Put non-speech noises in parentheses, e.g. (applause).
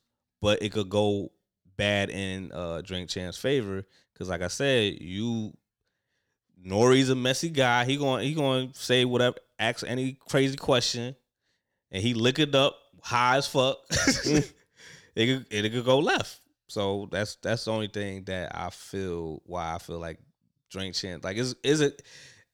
but it could go bad in uh Drink Chan's favor because, like I said, you Nori's a messy guy. He going he going to say whatever, ask any crazy question. And he liquored up high as fuck, and (laughs) it, could, it could go left. So that's that's the only thing that I feel why I feel like drink champs. Like is is it